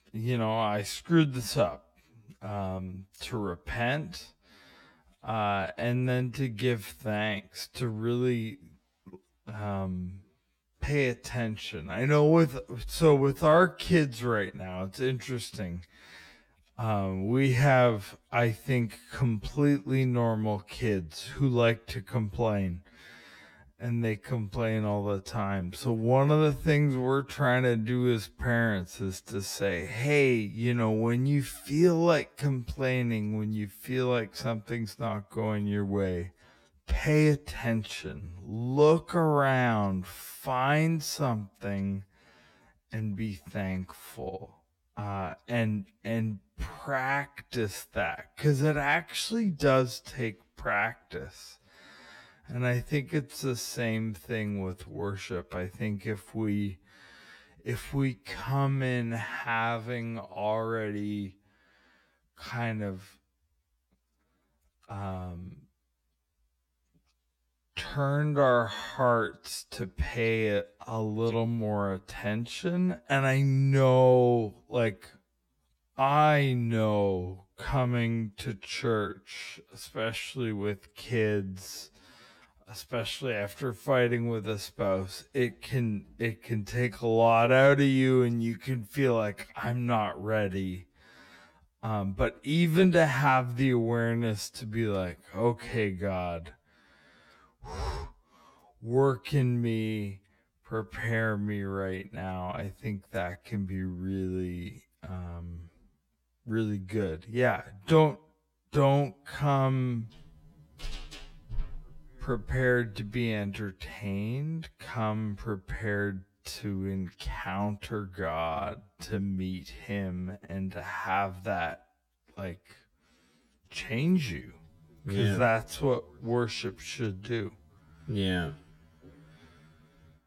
you know i screwed this up um, to repent uh, and then to give thanks to really um, pay attention i know with so with our kids right now it's interesting uh, we have, I think, completely normal kids who like to complain, and they complain all the time. So one of the things we're trying to do as parents is to say, "Hey, you know, when you feel like complaining, when you feel like something's not going your way, pay attention, look around, find something, and be thankful, uh, and and practice that because it actually does take practice." And I think it's the same thing with worship. I think if we if we come in having already kind of um, turned our hearts to pay it a little more attention, and I know like. I know coming to church especially with kids especially after fighting with a spouse it can it can take a lot out of you and you can feel like I'm not ready um but even to have the awareness to be like okay god whew, work in me prepare me right now I think that can be really um really good yeah don't don't come prepared to be entertained come prepared to encounter god to meet him and to have that like change you because yeah. that's what worship should do yeah